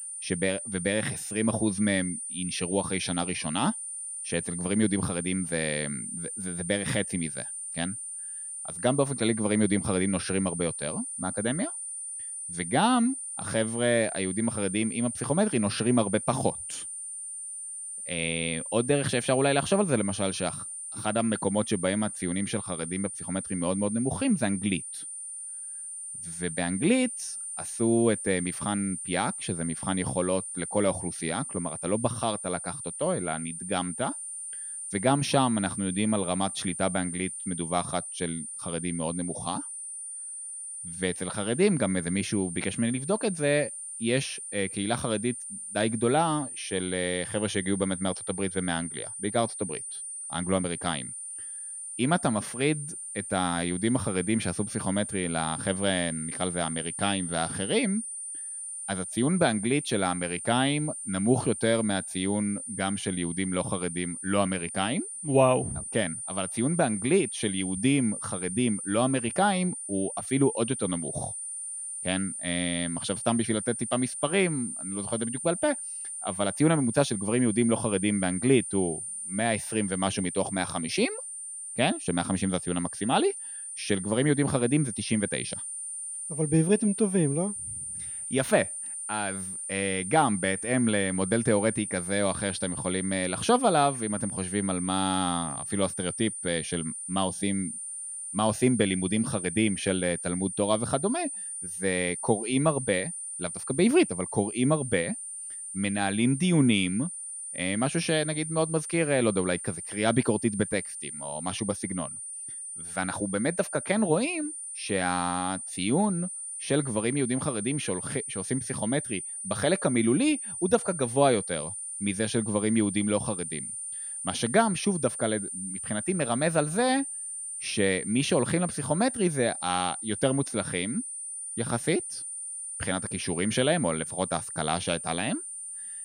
שבע, ובערך 20% מהם ינשרו אחרי שנה ראשונה, שאצל גברים יהודים חרדים זה, זה, זה, זה בערך חצי מזה, כן? אז גם באופן כללי גברים יהודים חרדים נושרים הרבה יותר מהאקדמיה, וגם החבר'ה היהודים החרדים עם הפסיכומטרי נושרים הרבה פחות. עוד דרך שאפשר אולי לחשוב על זה, למשל, שאחד שאח, המקומות שבהם הציונים של חרדים בפסיכומטרי מאוד מאוד נמוכים זה אנגלית. ובאנגלית עשו את מבחן פיאק, שזה מבחן יכולות לכל האוכלוסייה, כלומר, אתה לא בחרת לקחת אותו, אלא נדגמת, וגם שם אנחנו יודעים על רמת שליטה באנגלית מדווחת של חרדים מאוד נמוכה, ואצל חרדים, גם איזה מישהו ביקש ממני לבדוק את זה, יש קהילה חרדית די גדולה של חבר'ה שהגיעו באמת מארצות הברית ומאנגליה, בעיקר ארצות הברית, האנגלו-אמריקאים. אם אתה מפריד את היהודים החרדים שעשו פסיכומטרי לחבר'ה, נקרא לזה, האמריקאים והאחרים, אז הציון באנגלית של האמריקאים נמוך יותר מהציון גם של יהודים לא חרדים לא אמריקאים. וואו. כן, אבל הציון באנגלית של יהודים חרדים לא אמריקאים הוא אפילו עוד יותר נמוך. כן, עכשיו סתם בשביל לתת טיפה מספרים, אני לא זוכר את זה בדיוק בעל פה, אבל הציון הממוצע של גברים יהודים לא חרדים באנגלית הוא 120 ומשהו מתוך 150. כן? ש-150 זה הציון המקסימלי, של גברים יהודים חרדים זה 99. אבל בעברית הם טובים, לא? יפה. אז גם בהתאם למודל תיאורטי כזה או אחר שאתם יכולים לחשוב עליו, אם אתם חושבים על מה, אפילו הסטריאוטיפ של מה עושים, מה עושים בלימודים חרדים של תלמוד תורה וכדומה, זה קוראים הרבה, לאו דווקא בעברית, אבל קוראים הרבה, מנהלים דיונים, משהו שנגיד מאוד מזכיר, לא יודע, אולי כזה קריאה ביקורתית בטקסטים או משהו בסגנון. ואנחנו באמת דווקא כן רואים שהציון של גברים יהודים חרדים שעולכי, שעושים פסיכומטרי בחלק המילולי, הוא דווקא גבוה יותר מזה של גברים יהודים לא חרדים. מה שגם, שוב, דווקא לד... מבחינתי מרמז על זה, שמי שהולכים לפסיכומטרי זה היותר מוצלחים, יחסית, מבחינת הכישורים שלהם, או לפחות ההשכלה שהייתה להם.